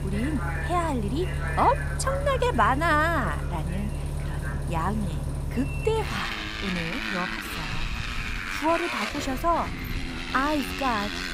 우린 해야 할 일이 엄청나게 많아라는 그런 양의 극대화 오늘 배워봤어요. 주어를 바꾸셔서, I've got